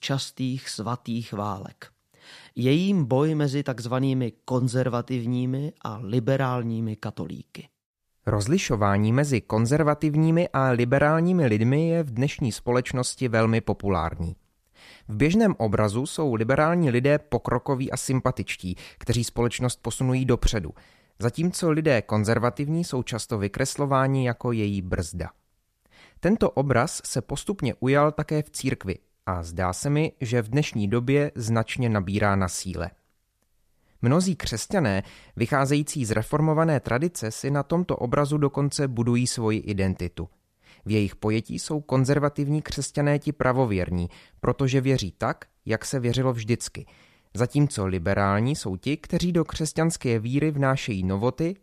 častých svatých válek. Jejím boj mezi takzvanými konzervativními a liberálními katolíky. Rozlišování mezi konzervativními a liberálními lidmi je v dnešní společnosti velmi populární. V běžném obrazu jsou liberální lidé pokrokoví a sympatičtí, kteří společnost posunují dopředu, Zatímco lidé konzervativní jsou často vykreslováni jako její brzda. Tento obraz se postupně ujal také v církvi a zdá se mi, že v dnešní době značně nabírá na síle. Mnozí křesťané, vycházející z reformované tradice, si na tomto obrazu dokonce budují svoji identitu. V jejich pojetí jsou konzervativní křesťané ti pravověrní, protože věří tak, jak se věřilo vždycky. Zatímco liberální jsou ti, kteří do křesťanské víry vnášejí novoty,